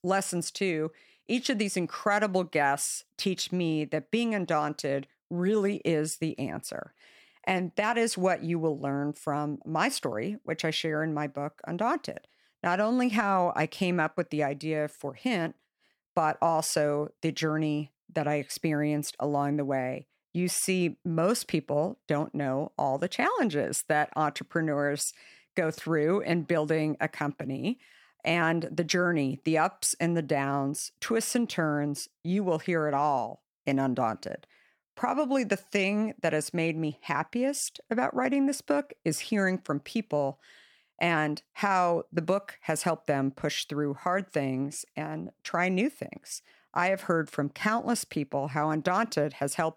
lessons too. Each of these incredible guests teach me that being undaunted really is the answer. And that is what you will learn from my story, which I share in my book, Undaunted. Not only how I came up with the idea for Hint, but also the journey that I experienced along the way. You see, most people don't know all the challenges that entrepreneurs go through in building a company and the journey, the ups and the downs, twists and turns. You will hear it all in Undaunted. Probably the thing that has made me happiest about writing this book is hearing from people and how the book has helped them push through hard things and try new things. I have heard from countless people how Undaunted has